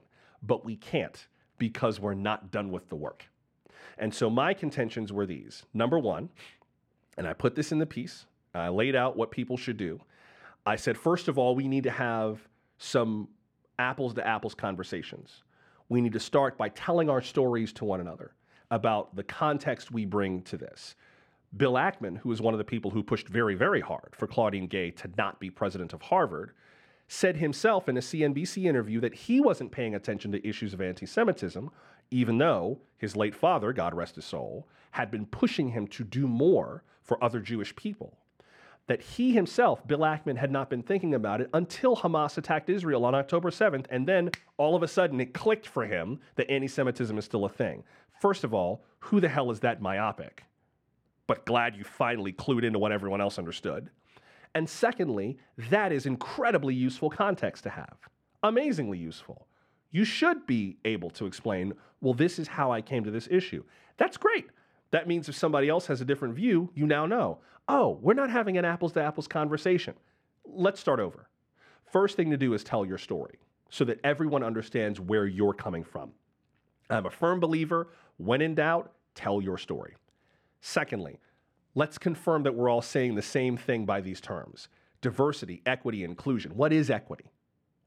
but we can't because we're not done with the work. And so my contentions were these. Number 1, and I put this in the piece, I laid out what people should do. I said first of all we need to have some apples-to-apples apples conversations. We need to start by telling our stories to one another about the context we bring to this. Bill Ackman, who was one of the people who pushed very very hard for Claudine Gay to not be president of Harvard, Said himself in a CNBC interview that he wasn't paying attention to issues of anti Semitism, even though his late father, God rest his soul, had been pushing him to do more for other Jewish people. That he himself, Bill Ackman, had not been thinking about it until Hamas attacked Israel on October 7th, and then all of a sudden it clicked for him that anti Semitism is still a thing. First of all, who the hell is that myopic? But glad you finally clued into what everyone else understood. And secondly, that is incredibly useful context to have. Amazingly useful. You should be able to explain, well, this is how I came to this issue. That's great. That means if somebody else has a different view, you now know. Oh, we're not having an apples to apples conversation. Let's start over. First thing to do is tell your story so that everyone understands where you're coming from. I'm a firm believer when in doubt, tell your story. Secondly, Let's confirm that we're all saying the same thing by these terms diversity, equity, inclusion. What is equity?